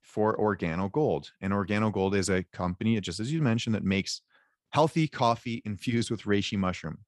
for Organo Gold. And Organo Gold is a company, just as you mentioned, that makes healthy coffee infused with reishi mushroom.